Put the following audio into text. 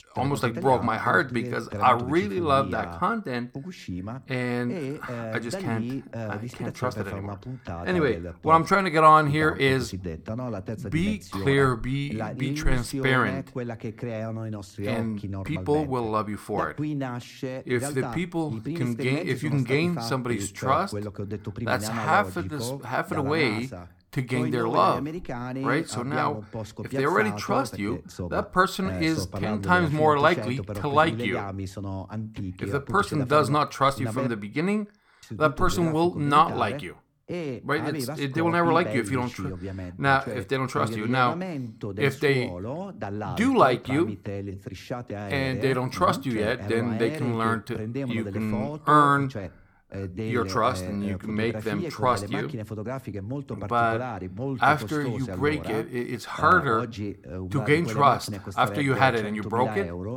almost like broke my heart because i really love that content and i just can't i can't trust it anymore anyway what i'm trying to get on here is be clear be be transparent and people will love you for it if the people can gain if you can gain somebody's trust that's half of this half of the way to gain their love right so now if they already trust you that person is 10 times more likely to like you if the person does not trust you from the beginning that person will not like you right it's it, they will never like you if you don't tr- now if they don't trust you now if they do like you and they don't trust you yet then they can learn to you can earn your trust and you can make them trust you but after you break it it's harder to gain trust, after you had it and you broke it,